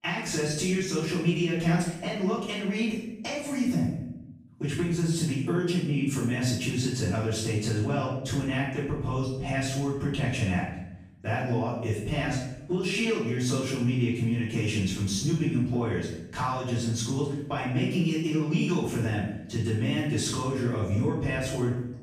access to your social media accounts and look and read everything. Which brings us to the urgent need for Massachusetts and other states as well to enact the proposed Password Protection Act. That law, if passed, will shield your social media communications from snooping employers, colleges, and schools by making it illegal for them to demand disclosure of your password